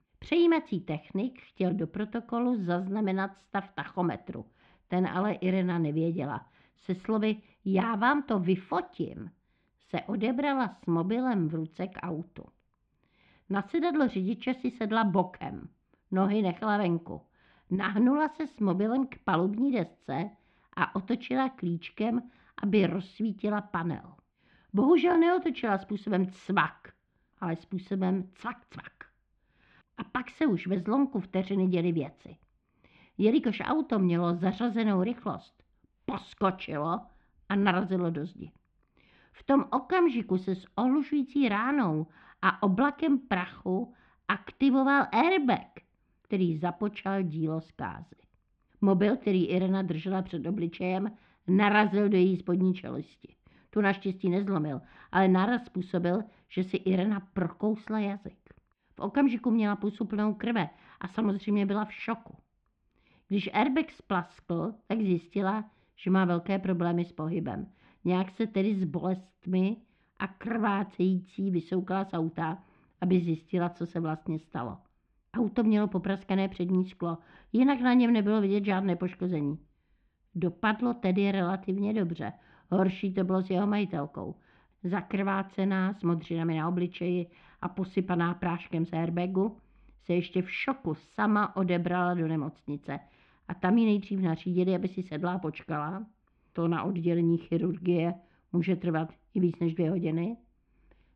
Přejímací technik chtěl do protokolu zaznamenat stav tachometru. Ten ale Irena nevěděla. Se slovy, já vám to vyfotím, se odebrala s mobilem v ruce k autu. Na sedadlo řidiče si sedla bokem. Nohy nechala venku. Nahnula se s mobilem k palubní desce a otočila klíčkem, aby rozsvítila panel. Bohužel neotočila způsobem cvak, ale způsobem cvak-cvak. A pak se už ve zlomku vteřiny děly věci jelikož auto mělo zařazenou rychlost, poskočilo a narazilo do zdi. V tom okamžiku se s ohlušující ránou a oblakem prachu aktivoval airbag, který započal dílo zkázy. Mobil, který Irena držela před obličejem, narazil do její spodní čelosti. Tu naštěstí nezlomil, ale naraz způsobil, že si Irena prokousla jazyk. V okamžiku měla pusu plnou krve a samozřejmě byla v šoku. Když airbag splaskl, tak zjistila, že má velké problémy s pohybem. Nějak se tedy s bolestmi a krvácející vysoukala z auta, aby zjistila, co se vlastně stalo. Auto mělo popraskané přední sklo, jinak na něm nebylo vidět žádné poškození. Dopadlo tedy relativně dobře. Horší to bylo s jeho majitelkou. Zakrvácená s modřinami na obličeji a posypaná práškem z airbagu, se ještě v šoku sama odebrala do nemocnice. A tam ji nejdřív nařídili, aby si sedla a počkala. To na oddělení chirurgie může trvat i víc než dvě hodiny.